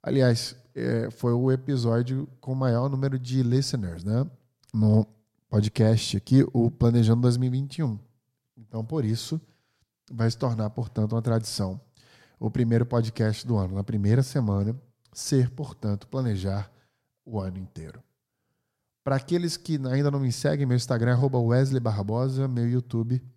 Aliás, é, foi o episódio com o maior número de listeners, né? No, Podcast aqui, o Planejando 2021. Então, por isso, vai se tornar, portanto, uma tradição. O primeiro podcast do ano, na primeira semana, ser, portanto, planejar o ano inteiro. Para aqueles que ainda não me seguem, meu Instagram é Wesley Barbosa, meu YouTube